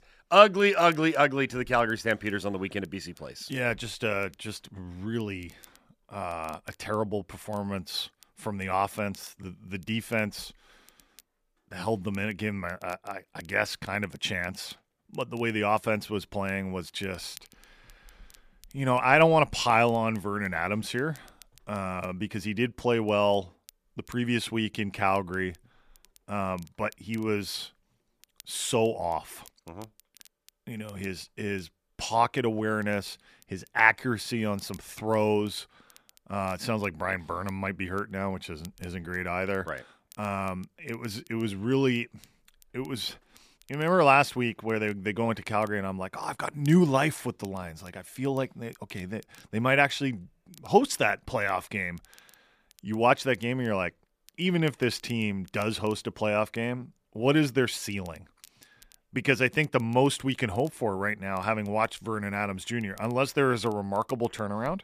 Ugly, ugly, ugly to the Calgary Peters on the weekend at BC Place. Yeah, just uh, just really uh, a terrible performance from the offense. The, the defense held them in. It gave them, I, I, I guess, kind of a chance. But the way the offense was playing was just, you know, I don't want to pile on Vernon Adams here uh, because he did play well the previous week in Calgary, uh, but he was so off. Uh-huh. You know his his pocket awareness, his accuracy on some throws. Uh, it sounds like Brian Burnham might be hurt now, which isn't isn't great either. Right. Um, it was it was really it was. You remember last week where they, they go into Calgary and I'm like, oh, I've got new life with the Lions. Like, I feel like, they, okay, they, they might actually host that playoff game. You watch that game and you're like, even if this team does host a playoff game, what is their ceiling? Because I think the most we can hope for right now, having watched Vernon Adams Jr., unless there is a remarkable turnaround,